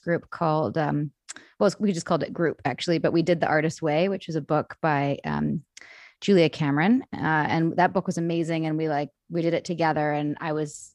group called um, well we just called it group actually but we did the artist way which is a book by um, julia cameron uh, and that book was amazing and we like we did it together and i was